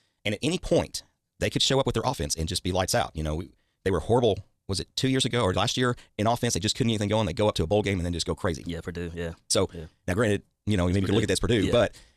And at any point, they could show up with their offense and just be lights out. You know, we, they were horrible. Was it two years ago or last year in offense? They just couldn't get anything going. They go up to a bowl game and then just go crazy. Yeah, Purdue. Yeah. So yeah. now, granted, you know, it's maybe you can look at this Purdue, yeah. but,